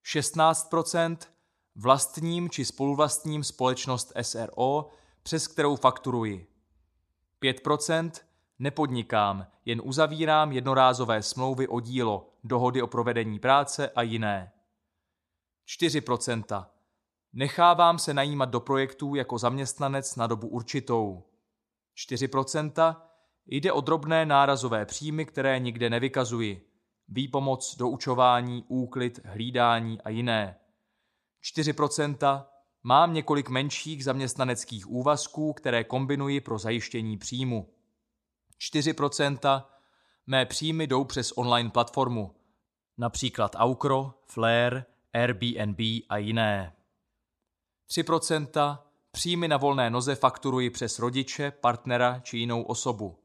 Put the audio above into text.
16 vlastním či spoluvlastním společnost s.r.o. přes kterou fakturuji 5 nepodnikám, jen uzavírám jednorázové smlouvy o dílo, dohody o provedení práce a jiné. 4 nechávám se najímat do projektů jako zaměstnanec na dobu určitou. 4 jde o drobné nárazové příjmy, které nikde nevykazuji. Výpomoc doučování, úklid, hlídání a jiné. 4 mám několik menších zaměstnaneckých úvazků, které kombinuji pro zajištění příjmu. 4 mé příjmy jdou přes online platformu, například Aukro, Flair, Airbnb a jiné. 3 příjmy na volné noze fakturuji přes rodiče, partnera či jinou osobu.